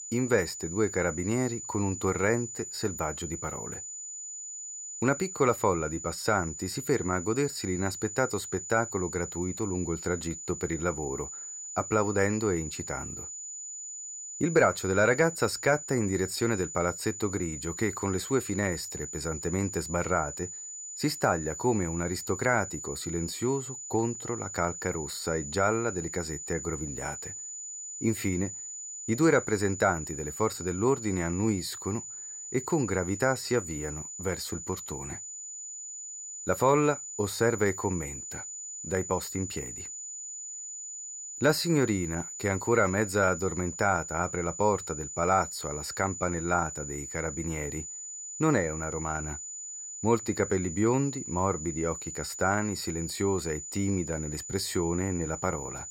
investe due carabinieri con un torrente selvaggio di parole. Una piccola folla di passanti si ferma a godersi l'inaspettato spettacolo gratuito lungo il tragitto per il lavoro, applaudendo e incitando. Il braccio della ragazza scatta in direzione del palazzetto grigio che con le sue finestre pesantemente sbarrate si staglia come un aristocratico silenzioso contro la calca rossa e gialla delle casette aggrovigliate. Infine, i due rappresentanti delle forze dell'ordine annuiscono e con gravità si avviano verso il portone. La folla osserva e commenta dai posti in piedi. La signorina, che ancora mezza addormentata apre la porta del palazzo alla scampanellata dei carabinieri, non è una romana. Molti capelli biondi, morbidi occhi castani, silenziosa e timida nell'espressione e nella parola.